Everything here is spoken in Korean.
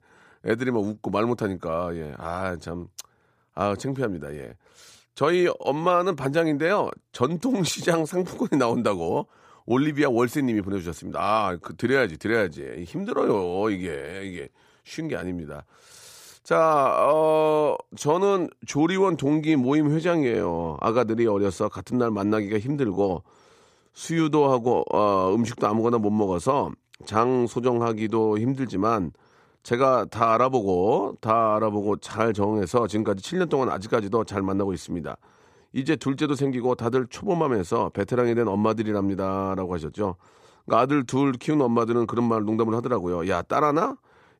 애들이 막 웃고 말 못하니까 아참아 예. 챙피합니다. 예. 저희 엄마는 반장인데요. 전통시장 상품권이 나온다고. 올리비아 월세님이 보내주셨습니다. 아, 그 드려야지, 드려야지. 힘들어요, 이게. 이게 쉬운 게 아닙니다. 자, 어, 저는 조리원 동기 모임 회장이에요. 아가들이 어려서 같은 날 만나기가 힘들고, 수유도 하고, 어, 음식도 아무거나 못 먹어서 장 소정하기도 힘들지만, 제가 다 알아보고, 다 알아보고 잘 정해서 지금까지 7년 동안 아직까지도 잘 만나고 있습니다. 이제 둘째도 생기고 다들 초보하에서 베테랑이 된 엄마들이랍니다라고 하셨죠. 그러니까 아들 둘 키운 엄마들은 그런 말 농담을 하더라고요. 야딸 하나,